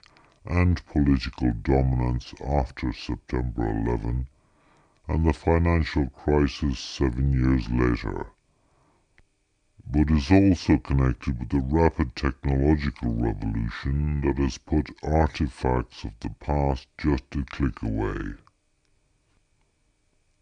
And political dominance after September 11 and the financial crisis seven years later, but is also connected with the rapid technological revolution that has put artifacts of the past just a click away.